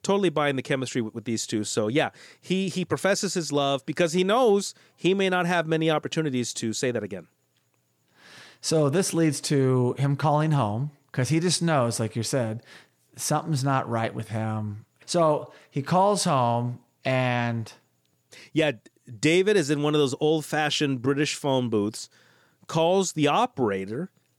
Totally buying the chemistry with, with these two. So yeah, he he professes his love because he knows he may not have many opportunities to say that again. So this leads to him calling home. Because he just knows, like you said, something's not right with him. So he calls home and. Yeah, David is in one of those old fashioned British phone booths, calls the operator,